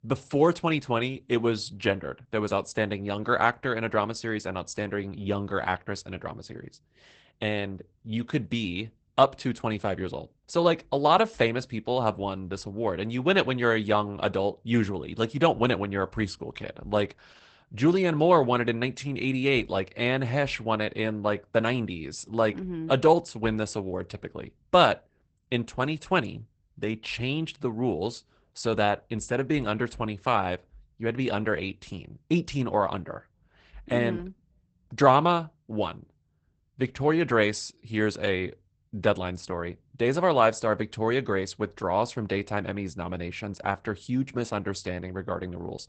before 2020, it was gendered. There was Outstanding Younger Actor in a Drama Series and Outstanding Younger Actress in a Drama Series. And you could be up to 25 years old. So, like, a lot of famous people have won this award, and you win it when you're a young adult, usually. Like, you don't win it when you're a preschool kid. Like, julianne moore won it in 1988 like anne hesh won it in like the 90s like mm-hmm. adults win this award typically but in 2020 they changed the rules so that instead of being under 25 you had to be under 18 18 or under and mm-hmm. drama won victoria drace here's a deadline story days of our lives star victoria grace withdraws from daytime emmys nominations after huge misunderstanding regarding the rules